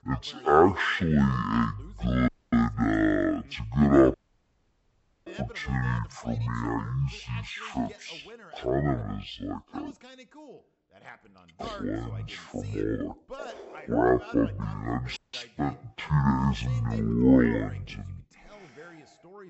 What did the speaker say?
it's actually a good uh it's a good opportunity for me i use these trips kind of as like a Cleanse from all the crap I've been. I just spent two days in New Orleans and